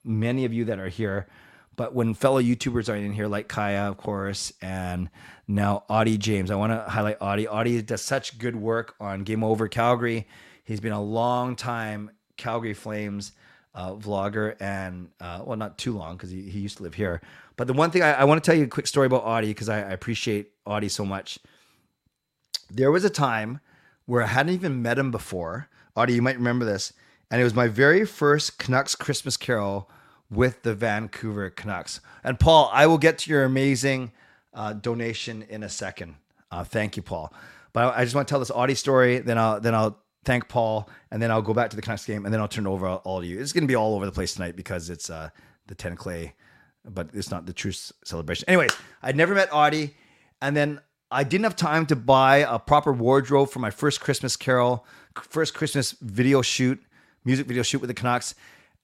many of you that are here. but when fellow youtubers are in here, like kaya, of course, and now audie james, i want to highlight audie audie does such good work on game over calgary. he's been a long time. Calgary Flames uh, vlogger and uh, well, not too long because he, he used to live here. But the one thing I, I want to tell you a quick story about Audie because I, I appreciate Audie so much. There was a time where I hadn't even met him before. Audie, you might remember this, and it was my very first Canucks Christmas Carol with the Vancouver Canucks. And Paul, I will get to your amazing uh, donation in a second. Uh, thank you, Paul. But I, I just want to tell this Audie story. Then I'll then I'll. Thank Paul. And then I'll go back to the Canucks game and then I'll turn it over all of you. It's going to be all over the place tonight because it's uh, the 10 clay, but it's not the true celebration. Anyways, I'd never met Audie. And then I didn't have time to buy a proper wardrobe for my first Christmas carol, first Christmas video shoot, music video shoot with the Canucks.